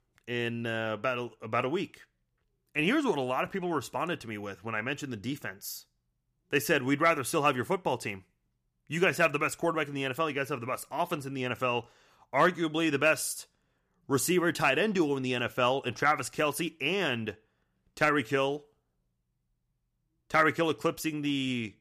in uh, about, a, about a week and here's what a lot of people responded to me with when i mentioned the defense they said we'd rather still have your football team you guys have the best quarterback in the NFL you guys have the best offense in the NFL arguably the best Receiver tight end duo in the NFL and Travis Kelsey and Tyreek Hill. Tyreek Hill eclipsing the